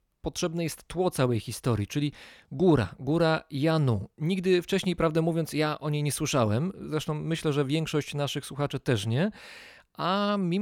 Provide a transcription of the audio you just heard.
potrzebne jest tło całej historii, czyli góra, góra Janu. Nigdy wcześniej, prawdę mówiąc, ja o niej nie słyszałem. Zresztą myślę, że większość naszych słuchaczy też nie. A